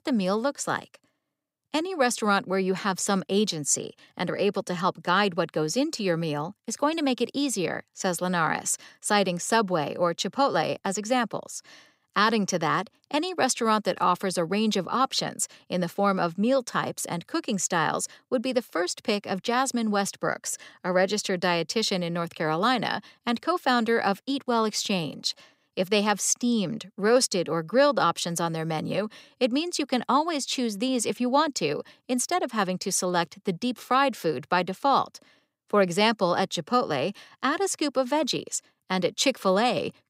the meal looks like. Any restaurant where you have some agency and are able to help guide what goes into your meal is going to make it easier, says Lenaris, citing Subway or Chipotle as examples. Adding to that, any restaurant that offers a range of options in the form of meal types and cooking styles would be the first pick of Jasmine Westbrooks, a registered dietitian in North Carolina and co founder of Eat Well Exchange if they have steamed roasted or grilled options on their menu it means you can always choose these if you want to instead of having to select the deep fried food by default for example at chipotle add a scoop of veggies and at chick-fil-a